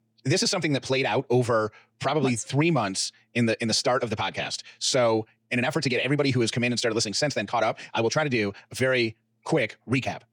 this is something that played out over probably three months in the in the start of the podcast so in an effort to get everybody who has come in and started listening since then caught up i will try to do a very quick recap